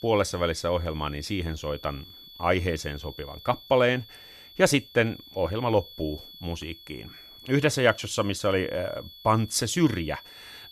välissä ohjelmaan niin siihen soitan aiheeseen sopivan kappaleen ja sitten ohjelma loppuu musiikkiin yhdessä jaksossa missä oli pantse syrjä.